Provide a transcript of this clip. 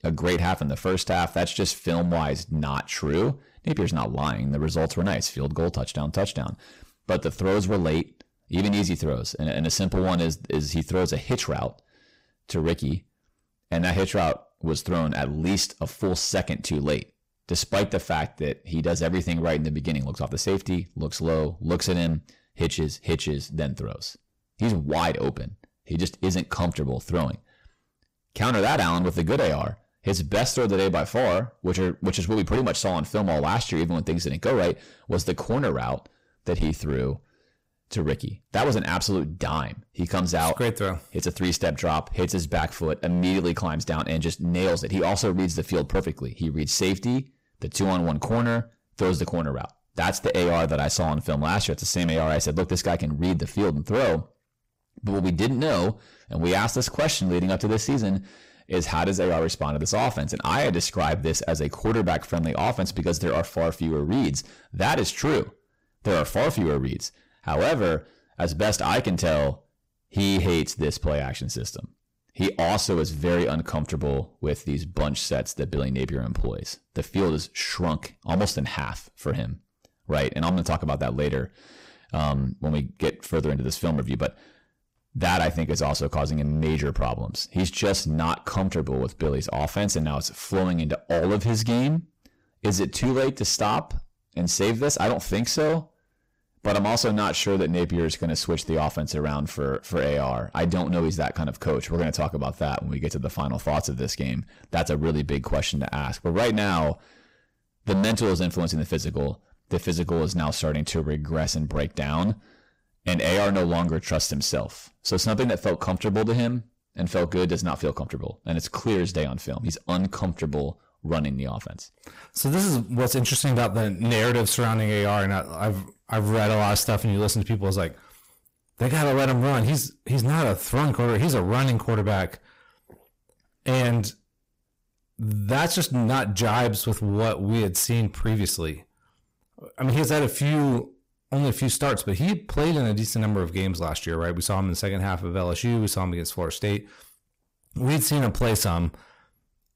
a great half in the first half. That's just film-wise not true. Napier's not lying. The results were nice. Field goal, touchdown, touchdown. But the throws were late. Even easy throws, and a simple one is is he throws a hitch route to Ricky, and that hitch route was thrown at least a full second too late. Despite the fact that he does everything right in the beginning, looks off the safety, looks low, looks at him, hitches, hitches, then throws. He's wide open. He just isn't comfortable throwing. Counter that, Allen, with the good AR. His best throw of the day by far, which are which is what we pretty much saw on film all last year, even when things didn't go right, was the corner route that he threw. To Ricky, that was an absolute dime. He comes out, great throw. It's a three-step drop, hits his back foot, immediately climbs down and just nails it. He also reads the field perfectly. He reads safety, the two-on-one corner, throws the corner route. That's the AR that I saw on film last year. It's the same AR I said, look, this guy can read the field and throw. But what we didn't know, and we asked this question leading up to this season, is how does AR respond to this offense? And I described this as a quarterback-friendly offense because there are far fewer reads. That is true. There are far fewer reads however as best i can tell he hates this play-action system he also is very uncomfortable with these bunch sets that billy napier employs the field is shrunk almost in half for him right and i'm going to talk about that later um, when we get further into this film review but that i think is also causing him major problems he's just not comfortable with billy's offense and now it's flowing into all of his game is it too late to stop and save this i don't think so but I'm also not sure that Napier is going to switch the offense around for, for AR. I don't know he's that kind of coach. We're going to talk about that when we get to the final thoughts of this game. That's a really big question to ask. But right now, the mental is influencing the physical. The physical is now starting to regress and break down. And AR no longer trusts himself. So something that felt comfortable to him and felt good does not feel comfortable. And it's clear as day on film. He's uncomfortable running the offense. So this is what's interesting about the narrative surrounding AR. And I've, I've read a lot of stuff, and you listen to people. It's like they got to let him run. He's he's not a throwing quarterback. He's a running quarterback, and that's just not jibes with what we had seen previously. I mean, he has had a few, only a few starts, but he played in a decent number of games last year, right? We saw him in the second half of LSU. We saw him against Florida State. We'd seen him play some,